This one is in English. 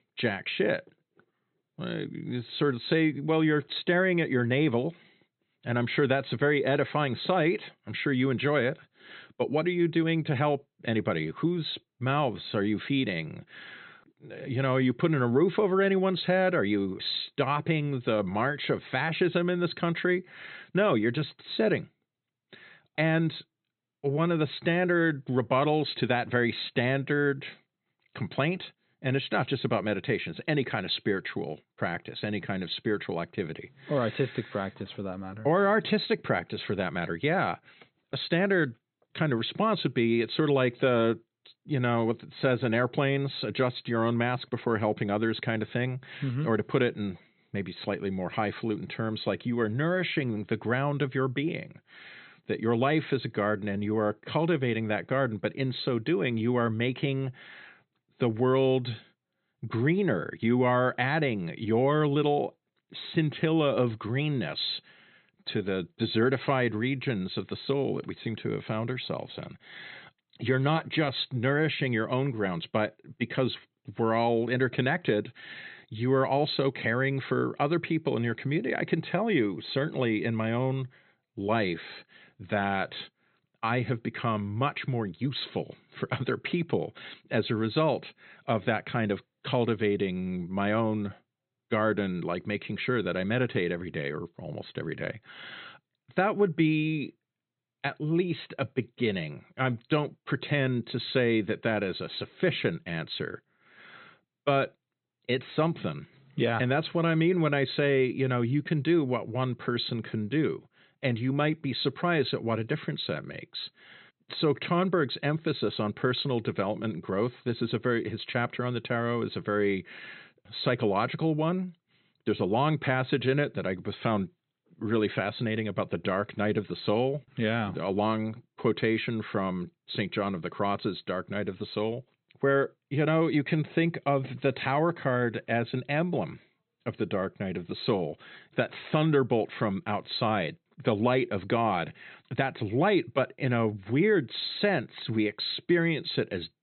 jack shit uh, you sort of say, well, you're staring at your navel, and I'm sure that's a very edifying sight. I'm sure you enjoy it. But what are you doing to help anybody? Whose mouths are you feeding? You know, are you putting a roof over anyone's head? Are you stopping the march of fascism in this country? No, you're just sitting. And one of the standard rebuttals to that very standard complaint. And it's not just about meditation. It's any kind of spiritual practice, any kind of spiritual activity. Or artistic practice for that matter. Or artistic practice for that matter. Yeah. A standard kind of response would be it's sort of like the, you know, what it says in airplanes, adjust your own mask before helping others kind of thing. Mm-hmm. Or to put it in maybe slightly more highfalutin terms, like you are nourishing the ground of your being, that your life is a garden and you are cultivating that garden. But in so doing, you are making the world greener you are adding your little scintilla of greenness to the desertified regions of the soul that we seem to have found ourselves in you're not just nourishing your own grounds but because we're all interconnected you are also caring for other people in your community i can tell you certainly in my own life that I have become much more useful for other people as a result of that kind of cultivating my own garden like making sure that I meditate every day or almost every day. That would be at least a beginning. I don't pretend to say that that is a sufficient answer. But it's something. Yeah. And that's what I mean when I say, you know, you can do what one person can do. And you might be surprised at what a difference that makes. So Tonberg's emphasis on personal development and growth, this is a very—his chapter on the tarot is a very psychological one. There's a long passage in it that I found really fascinating about the dark night of the soul. Yeah. A long quotation from St. John of the Cross's Dark Night of the Soul, where, you know, you can think of the tower card as an emblem of the dark night of the soul, that thunderbolt from outside the light of God that's light but in a weird sense we experience it as